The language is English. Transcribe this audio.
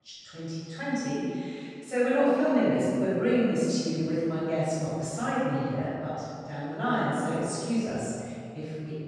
2020, so we're not filming this, but we're bringing this to you with my guest, not beside me here, but down the line. So, excuse us. If we